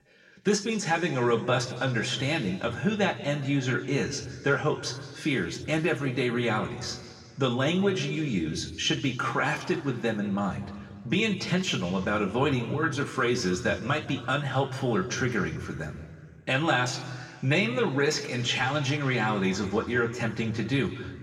This means having a robust understanding of who that end user is, their hopes, fears, and everyday realities. The language you use should be crafted with them in mind. Be intentional about avoiding words or phrases that might be unhelpful or triggering for them. And last, name the risk and challenging realities of what you're attempting to do.